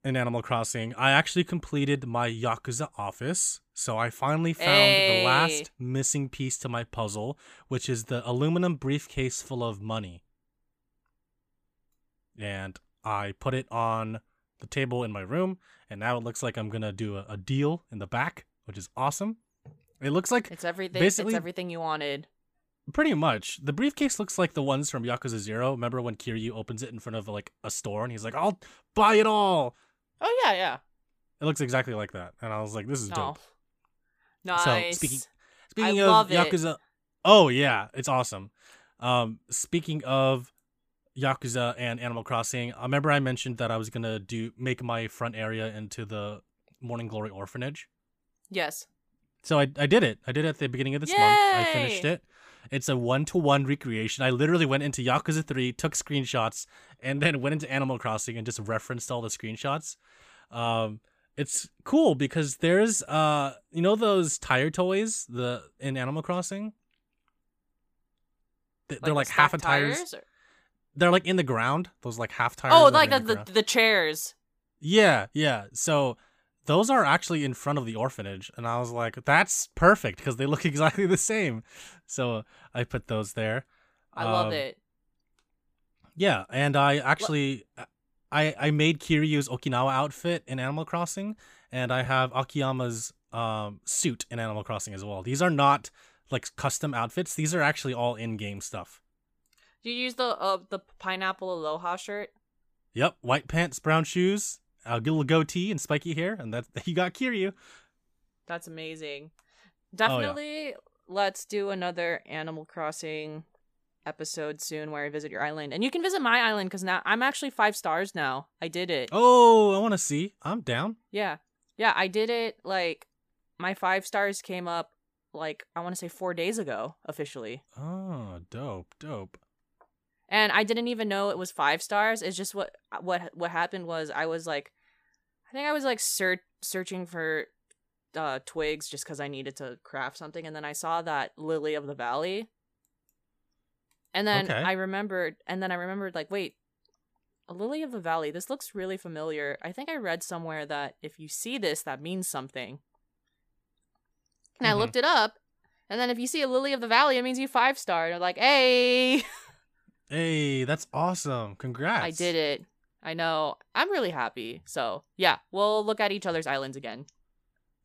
In Animal Crossing, I actually completed my Yakuza office, so I finally found hey. the last missing piece to my puzzle, which is the aluminum briefcase full of money, and I put it on the table in my room and now it looks like I'm gonna do a, a deal in the back, which is awesome. It looks like it's everything basically it's everything you wanted pretty much. The briefcase looks like the ones from Yakuza Zero. Remember when Kiryu opens it in front of like a store and he's like, "I'll buy it all." Oh yeah, yeah. It looks exactly like that, and I was like, "This is dope." Nice. Speaking speaking of Yakuza, oh yeah, it's awesome. Um, Speaking of Yakuza and Animal Crossing, I remember I mentioned that I was gonna do make my front area into the Morning Glory Orphanage. Yes. So I I did it. I did it at the beginning of this month. I finished it. It's a one to one recreation. I literally went into Yakuza 3, took screenshots, and then went into Animal Crossing and just referenced all the screenshots. Um, it's cool because there's uh, you know those tire toys the in Animal Crossing they're like, like half a tires. tires. They're like in the ground, those like half tires. Oh, like the the, the the chairs. Yeah, yeah. So those are actually in front of the orphanage and I was like that's perfect because they look exactly the same. So I put those there. I love um, it. Yeah, and I actually what? I I made Kiryu's Okinawa outfit in Animal Crossing and I have Akiyama's um, suit in Animal Crossing as well. These are not like custom outfits. These are actually all in-game stuff. Do you use the uh, the pineapple Aloha shirt? Yep, white pants, brown shoes. I'll get a little goatee and spiky hair, and that he got Kiryu. That's amazing. Definitely oh, yeah. let's do another Animal Crossing episode soon where I visit your island. And you can visit my island because now I'm actually five stars now. I did it. Oh, I want to see. I'm down. Yeah. Yeah. I did it like my five stars came up like I want to say four days ago officially. Oh, dope. Dope. And I didn't even know it was five stars. It's just what what what happened was I was like, I think I was like search, searching for, uh, twigs just because I needed to craft something, and then I saw that lily of the valley. And then okay. I remembered, and then I remembered like, wait, a lily of the valley. This looks really familiar. I think I read somewhere that if you see this, that means something. And mm-hmm. I looked it up, and then if you see a lily of the valley, it means you five star. And I'm like, hey. Hey, that's awesome. Congrats. I did it. I know. I'm really happy. So, yeah, we'll look at each other's islands again.